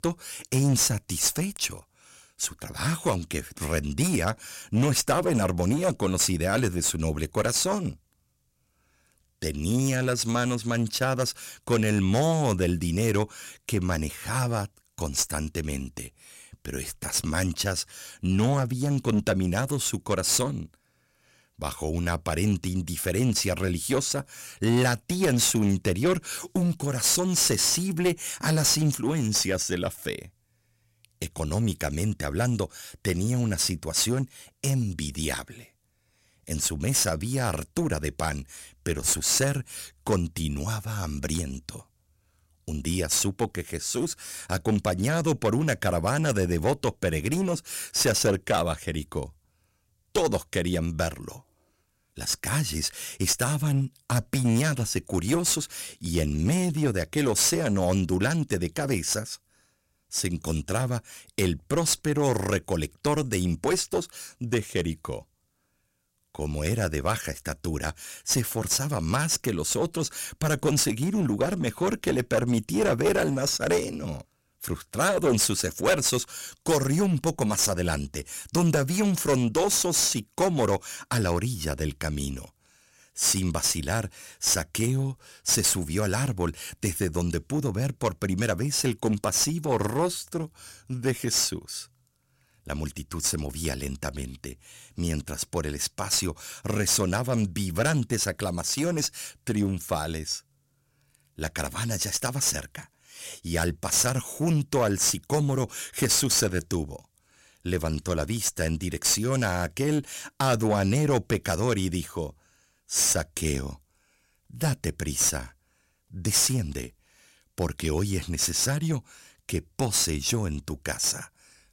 e insatisfecho. Su trabajo, aunque rendía, no estaba en armonía con los ideales de su noble corazón. Tenía las manos manchadas con el moho del dinero que manejaba constantemente, pero estas manchas no habían contaminado su corazón. Bajo una aparente indiferencia religiosa latía en su interior un corazón sensible a las influencias de la fe. Económicamente hablando tenía una situación envidiable. En su mesa había hartura de pan, pero su ser continuaba hambriento. Un día supo que Jesús, acompañado por una caravana de devotos peregrinos, se acercaba a Jericó. Todos querían verlo. Las calles estaban apiñadas de curiosos y en medio de aquel océano ondulante de cabezas se encontraba el próspero recolector de impuestos de Jericó. Como era de baja estatura, se esforzaba más que los otros para conseguir un lugar mejor que le permitiera ver al nazareno. Frustrado en sus esfuerzos, corrió un poco más adelante, donde había un frondoso sicómoro a la orilla del camino. Sin vacilar, Saqueo se subió al árbol desde donde pudo ver por primera vez el compasivo rostro de Jesús. La multitud se movía lentamente, mientras por el espacio resonaban vibrantes aclamaciones triunfales. La caravana ya estaba cerca. Y al pasar junto al sicómoro, Jesús se detuvo, levantó la vista en dirección a aquel aduanero pecador y dijo, Saqueo, date prisa, desciende, porque hoy es necesario que pose yo en tu casa.